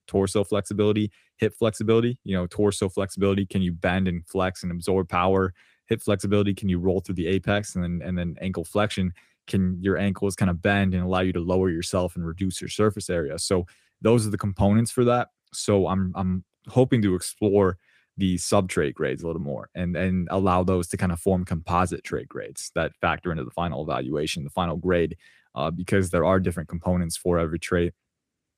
torso flexibility hip flexibility you know torso flexibility can you bend and flex and absorb power hip flexibility can you roll through the apex and then, and then ankle flexion can your ankles kind of bend and allow you to lower yourself and reduce your surface area so those are the components for that so i'm i'm hoping to explore the sub-trade grades a little more, and and allow those to kind of form composite trade grades that factor into the final evaluation, the final grade, uh, because there are different components for every trade.